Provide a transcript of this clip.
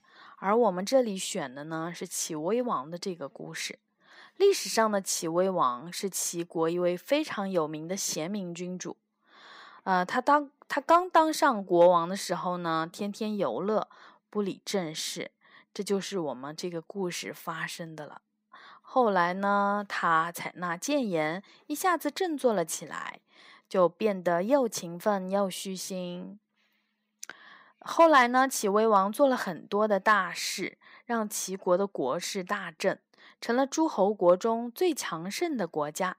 。而我们这里选的呢是齐威王的这个故事。历史上的齐威王是齐国一位非常有名的贤明君主。呃，他当他刚当上国王的时候呢，天天游乐，不理政事，这就是我们这个故事发生的了。后来呢，他采纳谏言，一下子振作了起来，就变得又勤奋又虚心。后来呢，齐威王做了很多的大事，让齐国的国事大振，成了诸侯国中最强盛的国家。